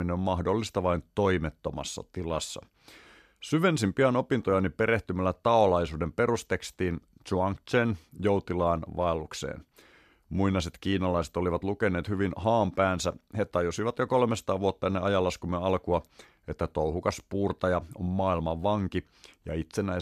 on mahdollista vain toimettomassa tilassa. Syvensin pian opintojani perehtymällä taolaisuuden perustekstiin Zhuang joutilaan vaellukseen. Muinaiset kiinalaiset olivat lukeneet hyvin haanpäänsä. He tajusivat jo 300 vuotta ennen ajanlaskumme alkua, että touhukas puurtaja on maailman vanki ja